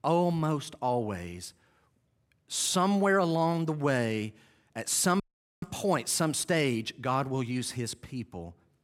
almost always. Somewhere along the way, at some point, some stage, God will use his people